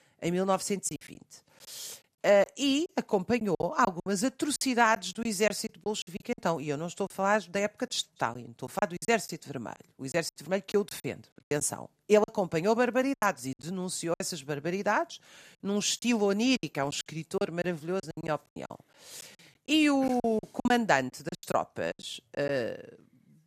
em 1920. Uh, e acompanhou algumas atrocidades do exército bolchevique, então. E eu não estou a falar da época de Stalin, estou a falar do exército vermelho. O exército vermelho que eu defendo, atenção. Ele acompanhou barbaridades e denunciou essas barbaridades num estilo onírico, é um escritor maravilhoso, na minha opinião. E o comandante das tropas, uh,